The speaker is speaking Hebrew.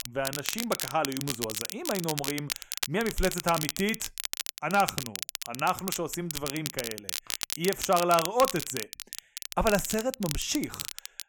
והאנשים בקהל היו מזועזעים, היינו אומרים, מי המפלצת האמיתית? אנחנו. אנחנו שעושים דברים כאלה. אי אפשר להראות את זה. אבל הסרט ממשיך.